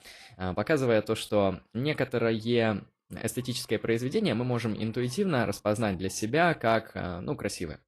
Показывая то, что некоторое эстетическое произведение мы можем интуитивно распознать для себя Как, ну, красивое,